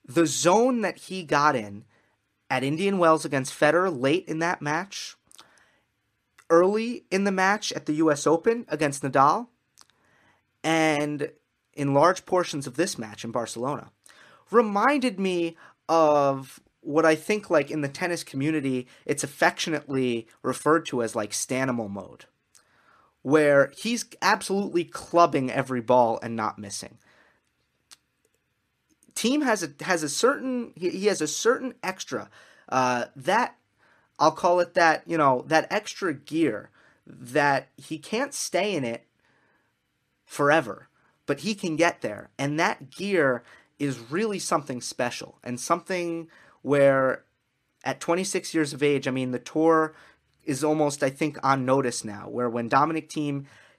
The zone that he got in at Indian Wells against Federer late in that match early in the match at the US Open against Nadal and in large portions of this match in Barcelona reminded me of what I think like in the tennis community it's affectionately referred to as like Stanimal mode where he's absolutely clubbing every ball and not missing team has a has a certain he has a certain extra uh that I'll call it that, you know, that extra gear that he can't stay in it forever, but he can get there. And that gear is really something special and something where at 26 years of age, I mean the tour is almost I think on notice now where when Dominic team